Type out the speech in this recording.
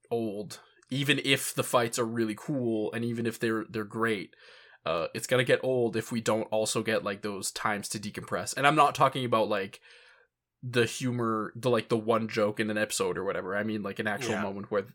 old even if the fights are really cool and even if they're they're great. Uh, it's gonna get old if we don't also get like those times to decompress and I'm not talking about like the humor the like the one joke in an episode or whatever I mean like an actual yeah. moment